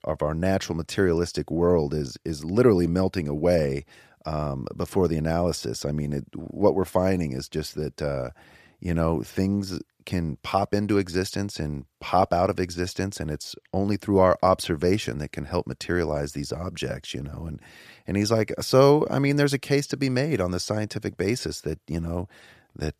of our natural materialistic world is is literally melting away um, before the analysis. I mean, it, what we're finding is just that. Uh, you know things can pop into existence and pop out of existence and it's only through our observation that can help materialize these objects you know and and he's like so i mean there's a case to be made on the scientific basis that you know that